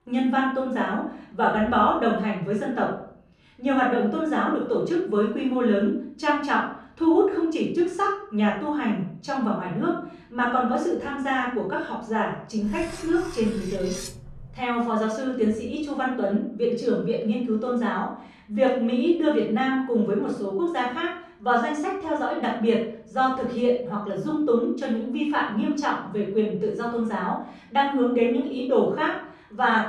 nhân văn tôn giáo và gắn bó đồng hành với dân tộc. Nhiều hoạt động tôn giáo được tổ chức với quy mô lớn, trang trọng, thu hút không chỉ chức sắc, nhà tu hành trong và ngoài nước, mà còn có sự tham gia của các học giả, chính khách các nước trên thế giới. Theo Phó Giáo sư Tiến sĩ Chu Văn Tuấn, Viện trưởng Viện Nghiên cứu Tôn giáo, việc Mỹ đưa Việt Nam cùng với một số quốc gia khác vào danh sách theo dõi đặc biệt do thực hiện hoặc là dung túng cho những vi phạm nghiêm trọng về quyền tự do tôn giáo đang hướng đến những ý đồ khác và